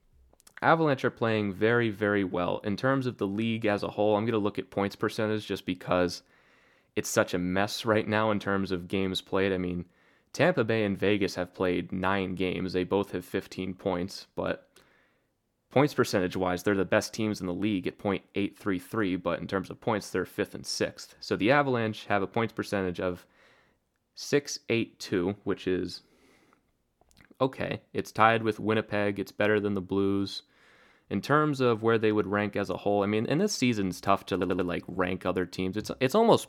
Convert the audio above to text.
Avalanche are playing very very well in terms of the league as a whole. I'm going to look at points percentage just because it's such a mess right now in terms of games played. I mean, Tampa Bay and Vegas have played 9 games. They both have 15 points, but points percentage wise, they're the best teams in the league at 0.833, but in terms of points, they're 5th and 6th. So the Avalanche have a points percentage of 0.682, which is okay. It's tied with Winnipeg, it's better than the Blues. In terms of where they would rank as a whole, I mean, and this season's tough to like rank other teams. It's it's almost